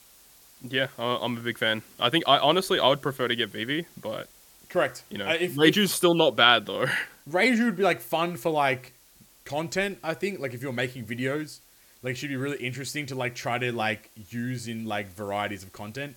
Yeah, uh, I am a big fan. I think I honestly I would prefer to get Vivi, but Correct. You know, uh, Raju's still not bad though. Raju would be like fun for like content, I think. Like if you're making videos, like she'd be really interesting to like try to like use in like varieties of content.